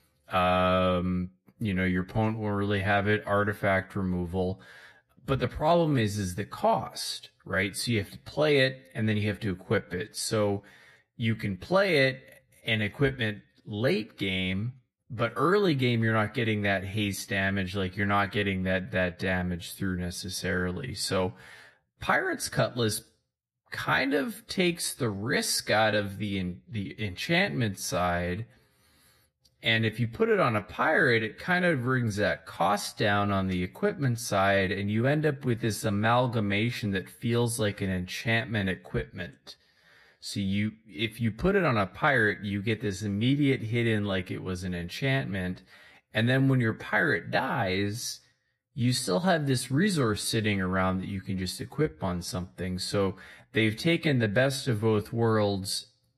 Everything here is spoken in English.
Um, you know, your opponent will really have it, artifact removal. But the problem is, is the cost, right? So you have to play it and then you have to equip it. So you can play it. And equipment late game, but early game, you're not getting that haste damage, like you're not getting that that damage through necessarily. So Pirate's Cutlass kind of takes the risk out of the, the enchantment side. And if you put it on a pirate, it kind of brings that cost down on the equipment side, and you end up with this amalgamation that feels like an enchantment equipment. So you if you put it on a pirate, you get this immediate hit in like it was an enchantment. And then when your pirate dies, you still have this resource sitting around that you can just equip on something. So they've taken the best of both worlds.